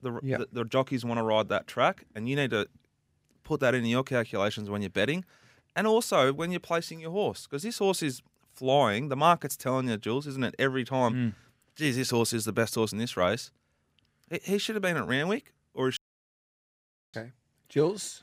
yeah. the, the jockeys want to ride that track, and you need to put that into your calculations when you're betting. And also when you're placing your horse, because this horse is flying. The market's telling you, Jules, isn't it? Every time, mm. geez, this horse is the best horse in this race. He, he should have been at Ranwick or he should horse. Jules?